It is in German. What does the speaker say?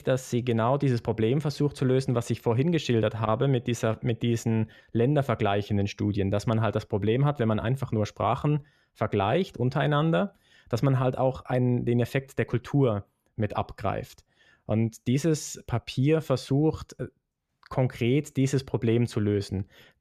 dass sie genau dieses Problem versucht zu lösen, was ich vorhin geschildert habe mit, dieser, mit diesen ländervergleichenden Studien. Dass man halt das Problem hat, wenn man einfach nur Sprachen vergleicht untereinander, dass man halt auch einen, den Effekt der Kultur mit abgreift. Und dieses Papier versucht, konkret dieses Problem zu lösen,